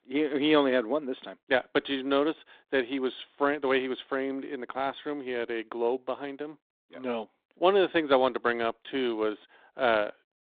He, he only had one this time. Yeah, but did you notice that he was fr- the way he was framed in the classroom? He had a globe behind him. Yeah. No. One of the things I wanted to bring up too was